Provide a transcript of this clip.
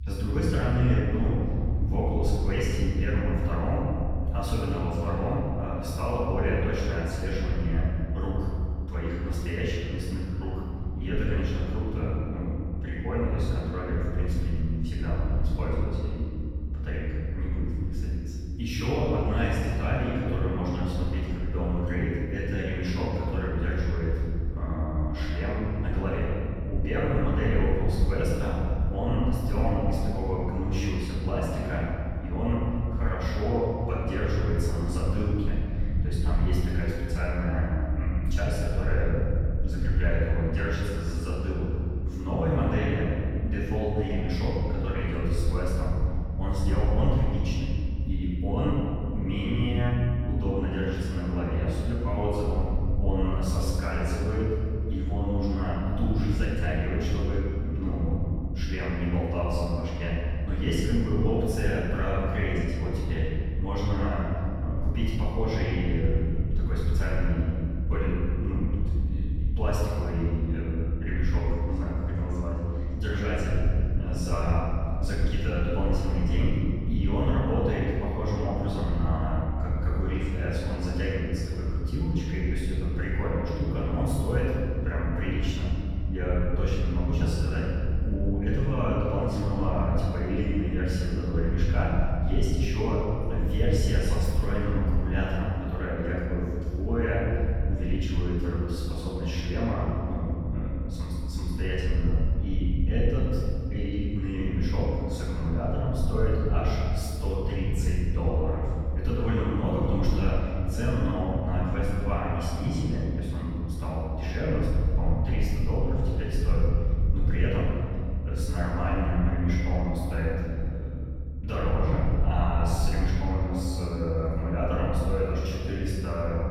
С другой стороны, ну, в Oculus Quest и первом, и втором, особенно во втором, э, стало более точное отслеживание рук, твоих настоящих местных рук. И это, конечно, круто, ну... Прикольно, то есть контроллеры, в принципе, не всегда можно использовать, и батарейка не будет в них садиться. Еще одна из деталей, которую можно рассмотреть как downgrade, это ремешок, который удерживает э, шлем на голове. У первой модели Oculus Quest он сделан из такого гнущегося пластика, и он хорошо поддерживается на затылке. То есть там есть такая специальная часть, которая закрепляет его и держится за затылок. В новой модели дефолтный ремешок, который идет с квестом, он, сдел... он тряпичный. И он менее удобно держится на голове, судя по отзывам. Он соскальзывает, его нужно ту же затягивать, чтобы ну, шлем не болтался на башке. Но есть как бы опция проапгрейдить его теперь. Можно купить похожий такой специальный более, ну, пластиковый э, ремешок, не знаю, как это назвать, держатель за, за какие-то дополнительные деньги. И он работает похожим образом на как, как у Rift S. Он затягивается такой крутилочкой, то есть это прикольная штука, но он стоит прям прилично. Я точно не могу сейчас сказать. У этого дополнительного типа элитной версии вот этого ремешка есть еще версия со встроенным аккумулятором, которая якобы вдвое увеличивает работоспособность шлема ну, самостоятельно. И этот элитный ремешок с аккумулятором стоит аж 130 долларов. Это довольно много, потому что цену на, на Quest 2 они снизили, то есть он стал дешевле, он, по-моему, 300 долларов теперь стоит, но при этом с нормальным ремешком он стоит дороже, а с ремешком с аккумулятором он стоит аж 400